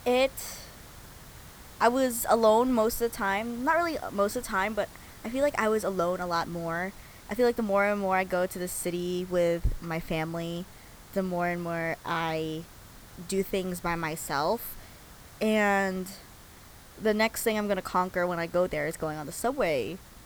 It I was alone most of the time. Not really most of the time, but I feel like I was alone a lot more. I feel like the more and more I go to the city with my family, the more and more I do things by myself. And the next thing I'm going to conquer when I go there is going on the subway